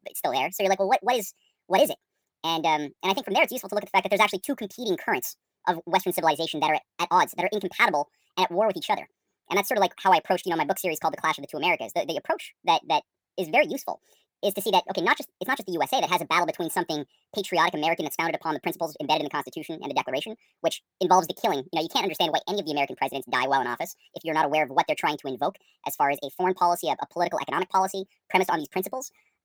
but it's still there. So you're like, well, what what is what is it? And um, and I think from there, it's useful to look at the fact that there's actually two competing currents of Western civilization that are at, at odds, that are incompatible and at war with each other. And that's sort of like how I approached, you know, my book series called The Clash of the Two Americas. The, the approach that that is very useful is to see that, OK, not just it's not just the USA that has a battle between something patriotic American that's founded upon the principles embedded in the Constitution and the Declaration, which involves the killing you know you can't understand why any of the american presidents die while in office if you're not aware of what they're trying to invoke as far as a foreign policy a, a political economic policy premised on these principles